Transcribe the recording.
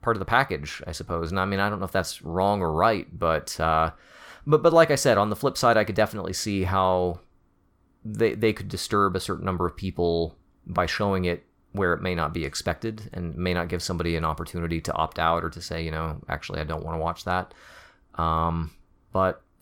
part of the package I suppose and I mean I don't know if that's wrong or right but. uh, but, but like I said, on the flip side, I could definitely see how they they could disturb a certain number of people by showing it where it may not be expected and may not give somebody an opportunity to opt out or to say you know actually I don't want to watch that. Um, but